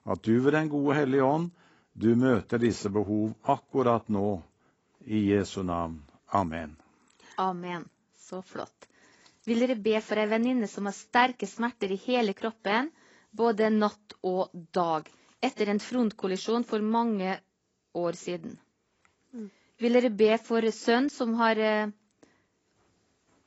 at du ved Den gode og hellige ånd, du møter disse behov akkurat nå, i Jesu navn. Amen. Amen. Så flott. Vil dere be for ei venninne som har sterke smerter i hele kroppen, både natt og dag, etter en frontkollisjon for mange år siden? vil dere be for sønn som har